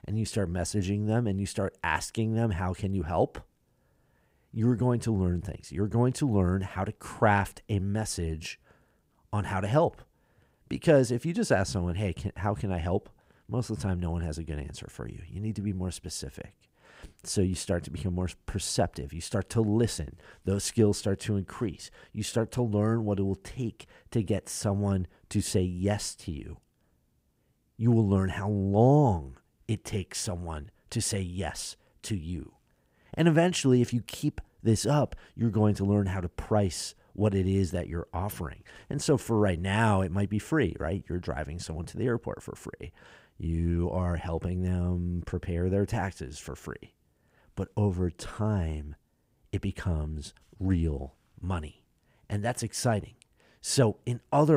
and you start messaging them and you start asking them, how can you help? You're going to learn things. You're going to learn how to craft a message on how to help. Because if you just ask someone, hey, can, how can I help? Most of the time, no one has a good answer for you. You need to be more specific. So, you start to become more perceptive. You start to listen. Those skills start to increase. You start to learn what it will take to get someone to say yes to you. You will learn how long it takes someone to say yes to you. And eventually, if you keep this up, you're going to learn how to price what it is that you're offering. And so, for right now, it might be free, right? You're driving someone to the airport for free. You are helping them prepare their taxes for free. But over time, it becomes real money. And that's exciting. So, in